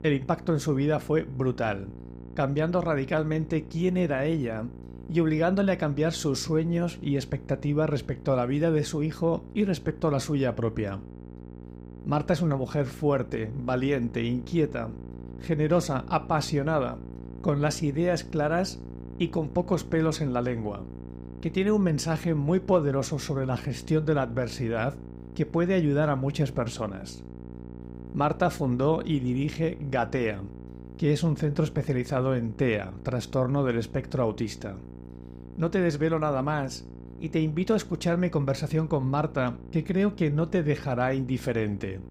El impacto en su vida fue brutal, cambiando radicalmente quién era ella y obligándole a cambiar sus sueños y expectativas respecto a la vida de su hijo y respecto a la suya propia. Marta es una mujer fuerte, valiente, inquieta, generosa, apasionada, con las ideas claras y con pocos pelos en la lengua, que tiene un mensaje muy poderoso sobre la gestión de la adversidad que puede ayudar a muchas personas. Marta fundó y dirige Gatea, que es un centro especializado en TEA, trastorno del espectro autista. No te desvelo nada más, y te invito a escuchar mi conversación con Marta, que creo que no te dejará indiferente.